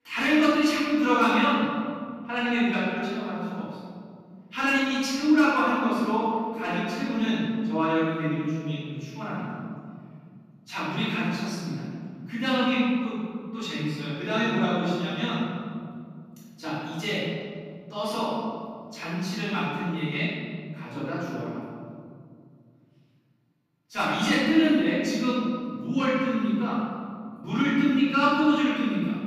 다른 것들이 자꾸 들어가면 하나님의 미라클을 체험할 수가 없어요. 하나님이 채우라고 한 것으로 가득 채우는 저와 여러분이 되기를 주님의 이름으로 축원합니다. 자, 물이 가득 찼습니다. 그 다음이 또또 재밌어요. 그 다음에 뭐라 고 그러시냐면, 자 이제 떠서 잔치를 맡은 이에게 가져다 주어라. 자 이제 뜨는데 지금 무엇을 뜹니까 물을 뜹니까 포도주를 뜹니까